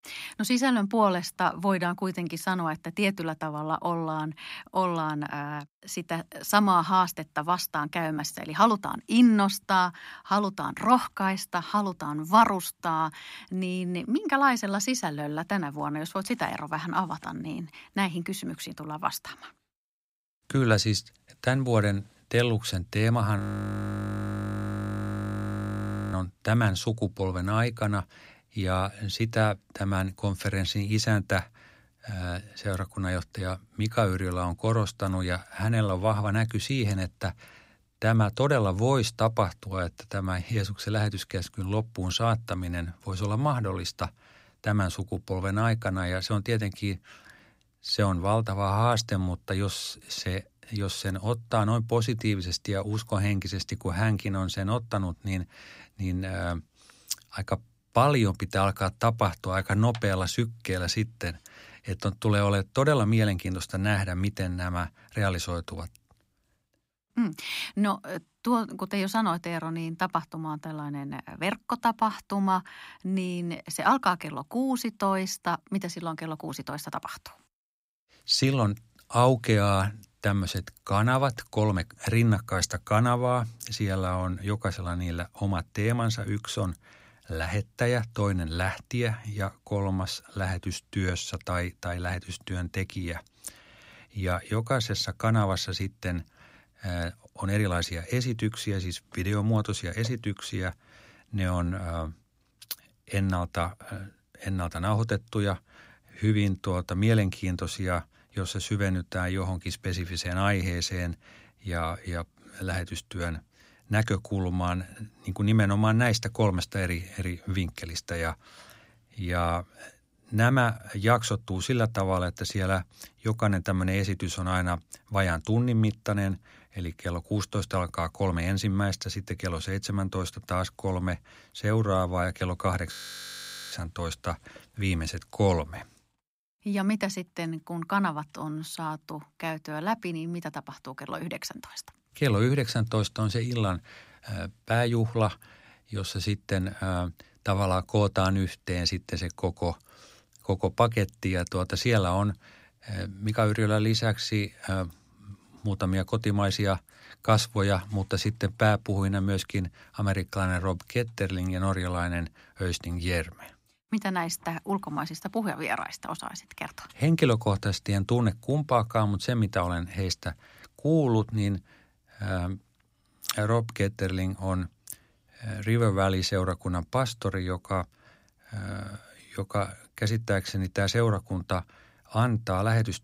No sisällön puolesta voidaan kuitenkin sanoa, että tietyllä tavalla ollaan, ollaan sitä samaa haastetta vastaan käymässä. Eli halutaan innostaa, halutaan rohkaista, halutaan varustaa. Niin minkälaisella sisällöllä tänä vuonna, jos voit sitä ero vähän avata, niin näihin kysymyksiin tullaan vastaamaan? Kyllä siis tämän vuoden telluksen teemahan on tämän sukupolven aikana ja sitä tämän konferenssin isäntä seurakunnanjohtaja Mika Yrjöllä on korostanut, ja hänellä on vahva näky siihen, että tämä todella voisi tapahtua, että tämä Jeesuksen lähetyskeskyn loppuun saattaminen voisi olla mahdollista tämän sukupolven aikana, ja se on tietenkin, se on valtava haaste, mutta jos, se, jos sen ottaa noin positiivisesti ja uskohenkisesti, kun hänkin on sen ottanut, niin, niin ää, aika paljon pitää alkaa tapahtua aika nopealla sykkeellä sitten. Että tulee olemaan todella mielenkiintoista nähdä, miten nämä realisoituvat. Hmm. No, tuo, kuten jo sanoit Eero, niin tapahtuma on tällainen verkkotapahtuma. Niin se alkaa kello 16. Mitä silloin kello 16 tapahtuu? Silloin aukeaa tämmöiset kanavat, kolme rinnakkaista kanavaa. Siellä on jokaisella niillä oma teemansa. Yksi on Lähettäjä, toinen lähtiä ja kolmas lähetystyössä tai, tai lähetystyön tekijä. Jokaisessa kanavassa sitten on erilaisia esityksiä, siis videomuotoisia esityksiä. Ne on ennalta, ennalta nauhoitettuja, hyvin tuota, mielenkiintoisia, joissa syvennytään johonkin spesifiseen aiheeseen ja, ja lähetystyön näkökulmaan niin kuin nimenomaan näistä kolmesta eri, eri vinkkelistä. Ja, ja nämä jaksottuu sillä tavalla, että siellä jokainen tämmöinen esitys on aina vajaan tunnin mittainen. Eli kello 16 alkaa kolme ensimmäistä, sitten kello 17 taas kolme seuraavaa ja kello 18 viimeiset kolme. Ja mitä sitten, kun kanavat on saatu käyttöön läpi, niin mitä tapahtuu kello 19? Kello 19 on se illan pääjuhla, jossa sitten ä, tavallaan kootaan yhteen sitten se koko, koko paketti. Ja tuota, siellä on ä, Mika Yrjölä lisäksi ä, muutamia kotimaisia kasvoja, mutta sitten pääpuhuina myöskin amerikkalainen Rob Ketterling ja norjalainen Östin Jerme. Mitä näistä ulkomaisista puhujavieraista osaisit kertoa? Henkilökohtaisesti en tunne kumpaakaan, mutta se mitä olen heistä kuullut, niin ä, Rob Ketterling on River Valley-seurakunnan pastori, joka, joka käsittääkseni tämä seurakunta antaa